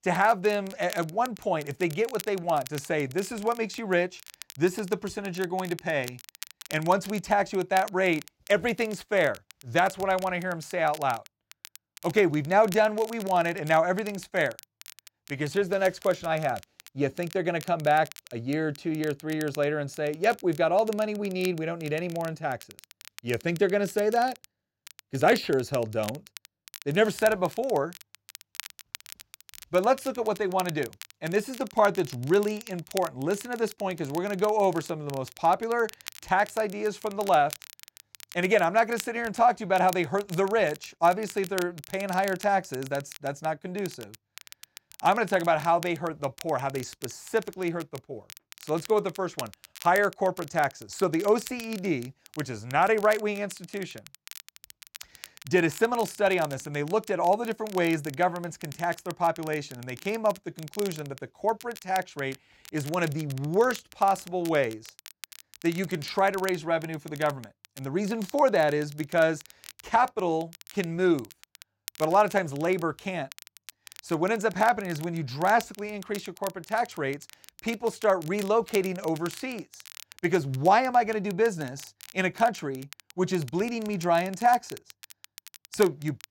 to have them at one point, if they get what they want, to say, this is what makes you rich. This is the percentage you're going to pay. And once we tax you at that rate, everything's fair. That's what I want to hear them say out loud. Okay, we've now done what we wanted, and now everything's fair because here's the next question i have you think they're going to come back a year two year three years later and say yep we've got all the money we need we don't need any more in taxes you think they're going to say that because i sure as hell don't they've never said it before but let's look at what they want to do and this is the part that's really important listen to this point because we're going to go over some of the most popular tax ideas from the left and again i'm not going to sit here and talk to you about how they hurt the rich obviously if they're paying higher taxes that's, that's not conducive I'm going to talk about how they hurt the poor, how they specifically hurt the poor. So let's go with the first one higher corporate taxes. So, the OCED, which is not a right wing institution, did a seminal study on this. And they looked at all the different ways that governments can tax their population. And they came up with the conclusion that the corporate tax rate is one of the worst possible ways that you can try to raise revenue for the government. And the reason for that is because capital can move, but a lot of times labor can't. So, what ends up happening is when you drastically increase your corporate tax rates, people start relocating overseas. Because, why am I going to do business in a country which is bleeding me dry in taxes? So, you,